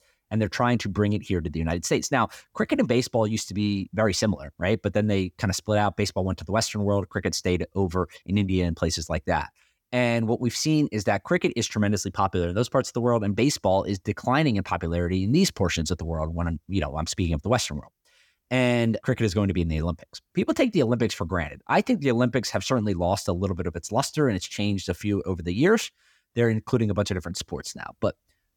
And they're trying to bring it here to the United States. Now, cricket and baseball used to be very similar, right? But then they kind of split out. Baseball went to the Western world, cricket stayed over in India and places like that and what we've seen is that cricket is tremendously popular in those parts of the world and baseball is declining in popularity in these portions of the world when you know I'm speaking of the western world and cricket is going to be in the olympics people take the olympics for granted i think the olympics have certainly lost a little bit of its luster and it's changed a few over the years they're including a bunch of different sports now but